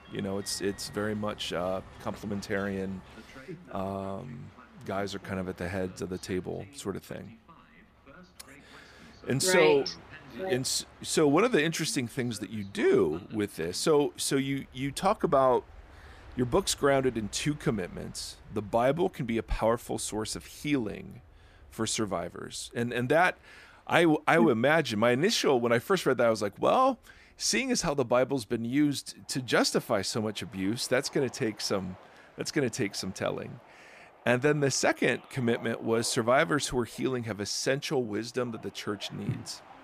you know it's it's very much uh complementarian um guys are kind of at the heads of the table sort of thing and so right. Right. and so one of the interesting things that you do with this so so you you talk about your books grounded in two commitments the bible can be a powerful source of healing for survivors and and that I would w- imagine my initial when I first read that I was like, well, seeing as how the Bible's been used to justify so much abuse, that's going to take some that's going to take some telling. And then the second commitment was survivors who are healing have essential wisdom that the church needs.